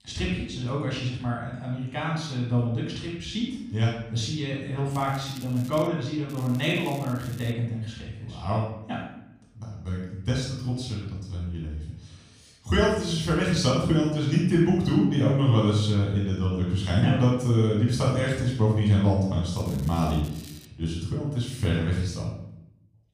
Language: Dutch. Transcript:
stripjes. Dus ook als je zeg maar een Amerikaanse Donald Duck-strip ziet, ja. dan zie je heel vaak zie je dan een code en dan zie je dat het door een Nederlander getekend en geschreven is. Wauw. Ja. Nou, ben ik des te trotser dat we hier leven. Goeiland is dus ver weg. Het Goeiland is niet Timbuktu, die ook nog wel eens uh, in de Donald Duck verschijnt. Ja. Maar dat, uh, die bestaat echt. Het is bovendien geen land, maar een stad in Mali. Dus het Goeiland is ver weg. Uh,